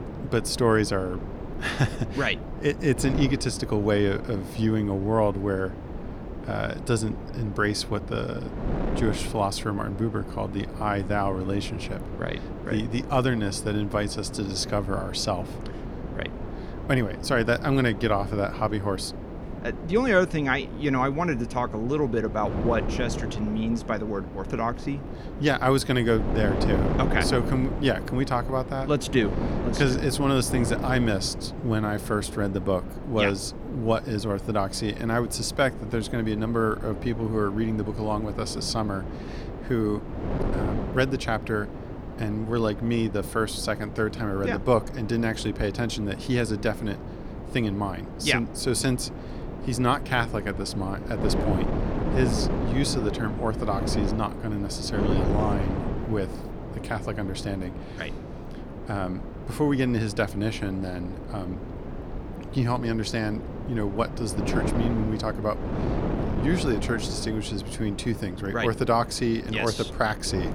But stories are right. It, it's an egotistical way of, of viewing a world where uh, it doesn't embrace what the jewish philosopher martin buber called the i-thou relationship right, right. The, the otherness that invites us to discover ourself right anyway sorry that i'm going to get off of that hobby horse the only other thing I, you know, I wanted to talk a little bit about what Chesterton means by the word orthodoxy. Yeah, I was going to go there too. Okay. So can yeah, can we talk about that? Let's do. Because it's one of those things that I missed when I first read the book was yeah. what is orthodoxy, and I would suspect that there's going to be a number of people who are reading the book along with us this summer, who um, read the chapter and were like me the first, second, third time I read yeah. the book and didn't actually pay attention that he has a definite thing in mind. So, yeah. So since He's not Catholic at this, at this point. His use of the term orthodoxy is not going to necessarily align with the Catholic understanding. Right. Um, before we get into his definition, then, um, can you help me understand? You know, what does the Church mean when we talk about? Usually, the Church distinguishes between two things, right? right. Orthodoxy and yes. orthopraxy.